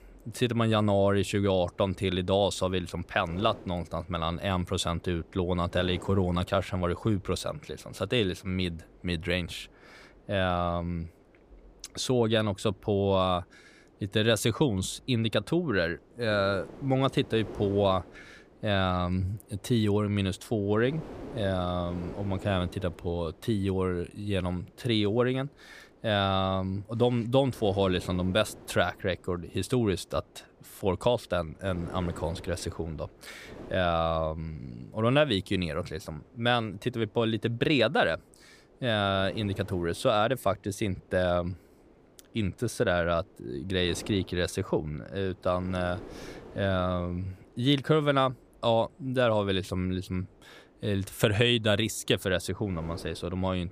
sitter man januari 2018 till idag så har vi liksom, pendlat någonstans mellan 1 utlånat eller i coronakraschen var det 7 liksom. Så att det är liksom, mid range. Eh, såg jag också på lite recessionsindikatorer. Eh, många tittar ju på 10 eh, år minus 2-åring. Eh, och man kan även titta på tio år genom treåringen eh, Och de, de två har liksom de bästa track record historiskt att förkasta en, en amerikansk recession. Då. Eh, och de där viker ju neråt liksom. Men tittar vi på lite bredare indikatorer så är det faktiskt inte, inte sådär att grejer skriker recession utan eh, yieldkurvorna, ja, där har vi liksom, liksom förhöjda risker för recession om man säger så. De har ju